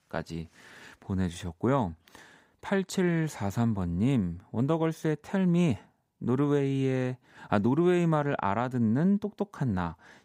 보내주셨고요 8743번님 원더걸스의 텔미 노르웨이의, 아, 노르웨이 말을 알아듣는 똑똑한 나.